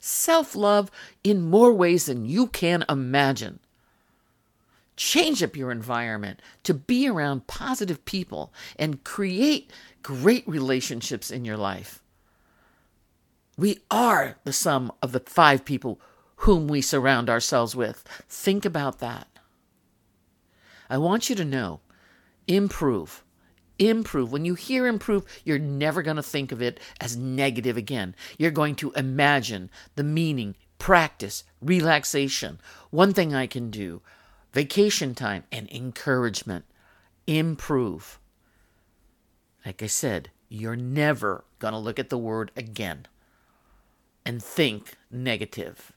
self love in more ways than you can imagine. Change up your environment to be around positive people and create great relationships in your life. We are the sum of the five people whom we surround ourselves with. Think about that. I want you to know improve. Improve. When you hear improve, you're never going to think of it as negative again. You're going to imagine the meaning, practice, relaxation. One thing I can do, vacation time, and encouragement. Improve. Like I said, you're never going to look at the word again and think negative.